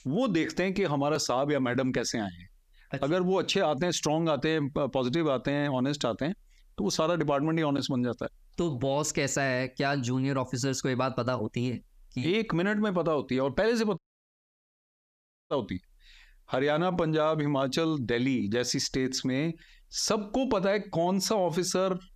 वो देखते हैं कि हमारा साहब या मैडम कैसे आए हैं अगर वो अच्छे आते हैं स्ट्रॉन्ग आते हैं आते आते हैं, आते हैं, तो वो सारा ही बन जाता है। तो बॉस कैसा है क्या जूनियर को ये सबको पता, सब पता है कौन सा ऑफिसर क्लीन है कौन सा